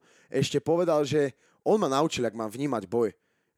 ešte povedal, že on ma naučil, ak mám vnímať boj.